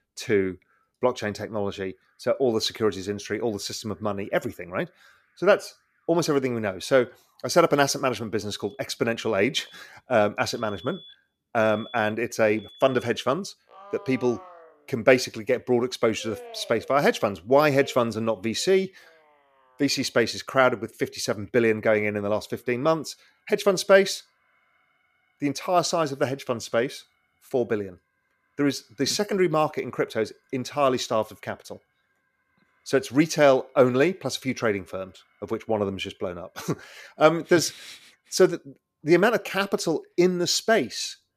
to blockchain technology, so all the securities industry, all the system of money, everything, right? So that's almost everything we know. So I set up an asset management business called Exponential Age um, Asset Management, um, and it's a fund of hedge funds that people can basically get broad exposure to the space via hedge funds. Why hedge funds and not VC? VC space is crowded with 57 billion going in in the last 15 months. Hedge fund space, the entire size of the hedge fund space, 4 billion. There is the secondary market in crypto is entirely starved of capital, so it's retail only plus a few trading firms, of which one of them has just blown up. um, so that the amount of capital in the space